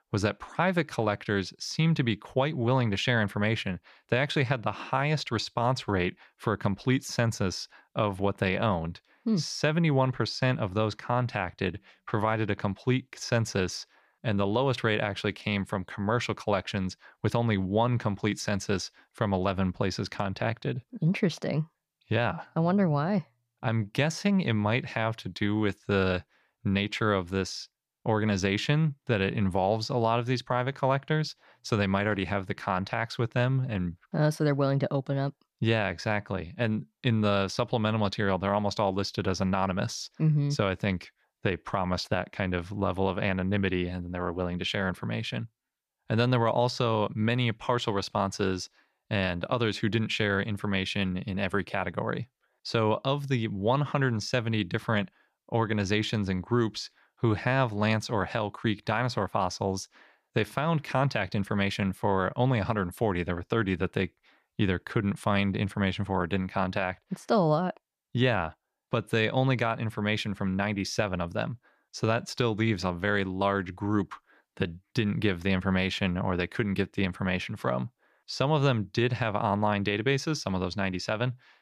was that private collectors seemed to be quite willing to share information. They actually had the highest response rate for a complete census of what they owned. Hmm. 71% of those contacted provided a complete census, and the lowest rate actually came from commercial collections with only one complete census from 11 places contacted. Interesting. Yeah. I wonder why. I'm guessing it might have to do with the nature of this organization that it involves a lot of these private collectors so they might already have the contacts with them and uh, so they're willing to open up yeah exactly and in the supplemental material they're almost all listed as anonymous mm-hmm. so i think they promised that kind of level of anonymity and they were willing to share information and then there were also many partial responses and others who didn't share information in every category so of the 170 different organizations and groups who have Lance or Hell Creek dinosaur fossils, they found contact information for only 140. There were 30 that they either couldn't find information for or didn't contact. It's still a lot. Yeah. But they only got information from 97 of them. So that still leaves a very large group that didn't give the information or they couldn't get the information from. Some of them did have online databases, some of those 97.